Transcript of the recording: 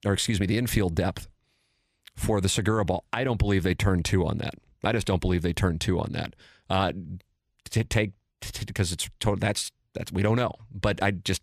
or excuse me, the infield depth for the Segura ball. I don't believe they turn two on that. I just don't believe they turn two on that. because uh, t- t- it's total, that's that's we don't know, but I just